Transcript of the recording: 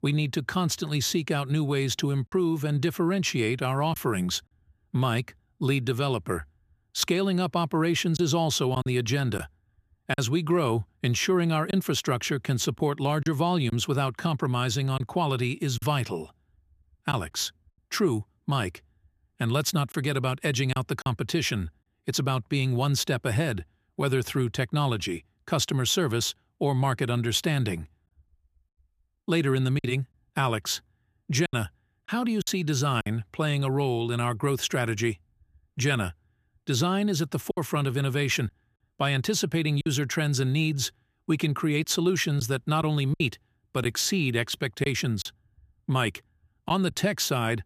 We need to constantly seek out new ways to improve and differentiate our offerings. Mike, Lead Developer. Scaling up operations is also on the agenda. As we grow, ensuring our infrastructure can support larger volumes without compromising on quality is vital. Alex. True, Mike. And let's not forget about edging out the competition. It's about being one step ahead, whether through technology, customer service, or market understanding. Later in the meeting, Alex. Jenna, how do you see design playing a role in our growth strategy? Jenna, design is at the forefront of innovation. By anticipating user trends and needs, we can create solutions that not only meet, but exceed expectations. Mike, on the tech side,